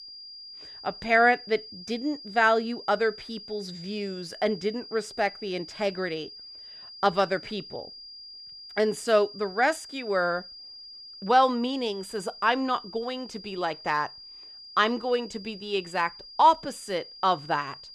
A parent that didn't value other people's views and didn't respect the integrity of other people. And so the rescuer, well meaning, says, I'm not going to be like that. I'm going to be the exact opposite of that